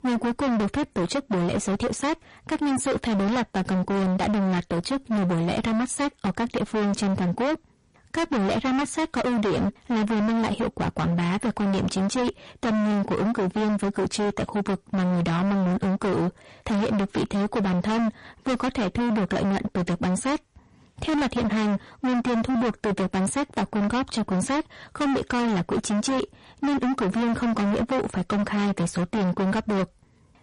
ngày cuối cùng được phép tổ chức buổi lễ giới thiệu sách, các nhân sự phe đối lập và cầm quyền đã đồng loạt tổ chức nhiều buổi lễ ra mắt sách ở các địa phương trên toàn quốc. Các buổi lễ ra mắt sách có ưu điểm là vừa mang lại hiệu quả quảng bá về quan điểm chính trị, tầm nhìn của ứng cử viên với cử tri tại khu vực mà người đó mong muốn ứng cử, thể hiện được vị thế của bản thân, vừa có thể thu được lợi nhuận từ việc bán sách. Theo luật hiện hành, nguồn tiền thu được từ việc bán sách và quyên góp cho quyến sách không bị coi là quỹ chính trị, nên ứng cử viên không có nghĩa vụ phải công khai về số tiền quyên góp được.